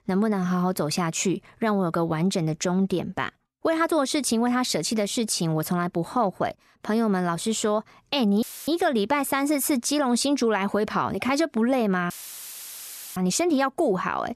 能不能好好走下去，让我有个完整的终点吧。为他做的事情，为他舍弃的事情，我从来不后悔。朋友们老是说：“哎、欸，你一个礼拜三四次基隆新竹来回跑，你开车不累吗？你身体要顾好哎、欸